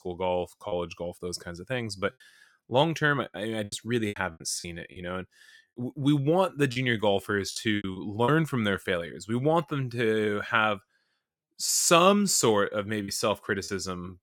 golf, college golf, those kinds of things. But long term, I, I just really haven't seen it. You know, and we want the junior golfers to learn from their failures, we want them to have some sort of maybe self criticism.